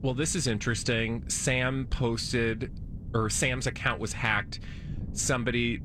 well, this is interesting. Sam posted, or Sam's account was hacked. Somebody